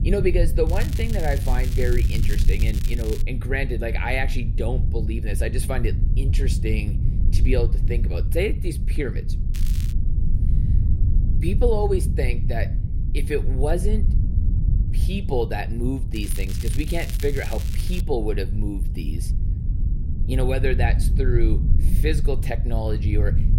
You know, because the one thing that I find very interesting, and you know, and granted, like I actually don't believe in this, I just find it interesting to be able to think about say these pyramids. People always think that if it wasn't people that moved these things, because we can't figure out how people would have moved these, you know, whether that's through physical technology or